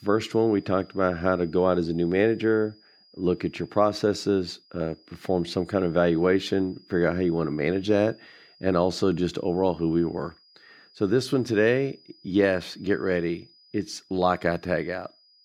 first one, we talked about how to go out as a new manager, look at your processes, uh, perform some kind of evaluation, figure out how you want to manage that, and also just overall who we were. So this one today, yes, get ready. It's lockout out.